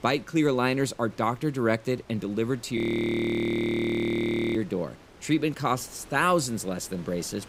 bite clear aligners are doctor directed and delivered to your door treatment costs thousands less than braces